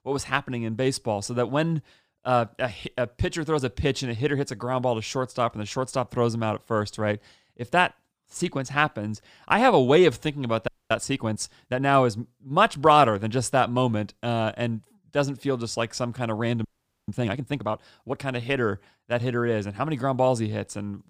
what was happening in baseball so that when uh, a, a pitcher throws a pitch and a hitter hits a ground ball to shortstop and the shortstop throws him out at first right if that sequence happens i have a way of thinking about that sequence that now is m- much broader than just that moment uh, and doesn't feel just like some kind of random thing i can think about what kind of hitter that hitter is, and how many ground balls he hits, and